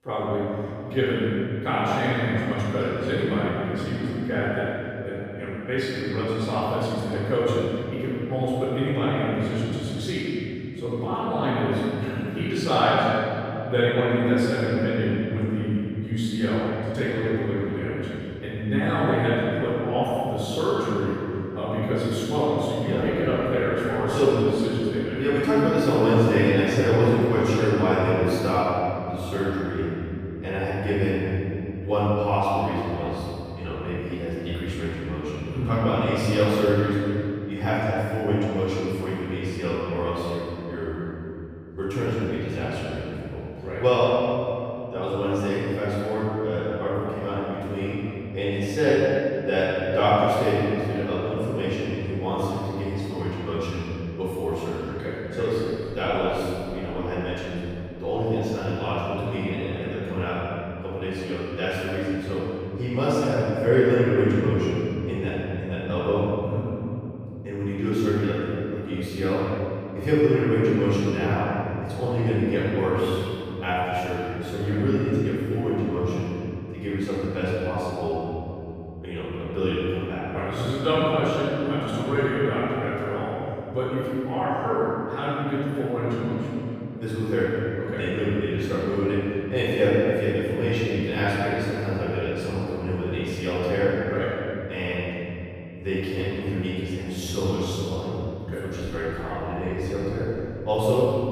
probably giving Kyle Shanahan as much credit as anybody because he was the cat that that you know basically runs this offense. He's the head coach and he can almost put anybody in a position to succeed. So the bottom line is he decides that he wanted to get that second opinion with the UCL to take a look at the ligament damage. And now they had to put off the surgery. Uh, because of swelling, so you yeah. pick it up there. As far as so, some of the decisions they made, yeah, we talked about this on Wednesday, and I said I wasn't quite sure why they would stop the surgery, and I had given one possible reason was you know maybe he has decreased range of motion, and mm-hmm. we talk about in ACL surgeries, you have to have full range of motion before you do an ACL, or else your your return is going to be a disaster, very difficult. Right. Well, that was Wednesday. Fast forward, uh, article came out in between, and it said. That the doctor stated is due to elbow inflammation, and he wants him to get his full range of motion before surgery. Okay, so makes sense. That was, you know, what I had mentioned was the only thing that sounded logical to me, and it right. ended up coming out a couple of days ago. That's the reason. So he must have very limited range of motion in that in that elbow, mm-hmm. and when you do a surgery like that, like a UCL, if you have limited range of motion now, it's only going to get worse after surgery. So okay. you really need to get full range of motion to give yourself the best possible. You know, ability to come back. All right, this is a dumb question. I'm just a radio doctor, after all. But if you are hurt, how do you get the full range of motion? Physical therapy. Okay, they move it. They just okay. start moving it. And if you have, if you have inflammation, you can aspirate it. Sometimes I'll get a, someone coming in with an ACL tear. Right. And they can't move their knee because they have so much swelling. Okay. Which is very common in an ACL tear. Also,